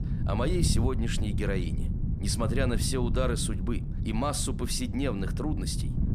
о моей сегодняшней героине. Несмотря на все удары судьбы и массу повседневных трудностей,